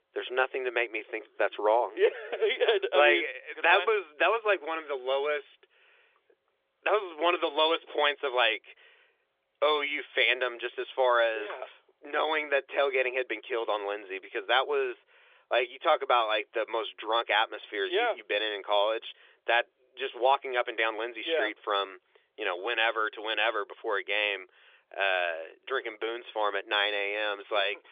There's nothing to make me think that that's wrong. yeah, yeah, like mean, that, was, that was like one of the lowest that was one of the lowest points of like OU fandom, just as far as yeah. knowing that tailgating had been killed on Lindsay because that was like you talk about like the most drunk atmospheres yeah. you, you've been in in college. That just walking up and down Lindsay yeah. Street from you know whenever to whenever before a game, uh, drinking Boone's Farm at nine a.m. It's like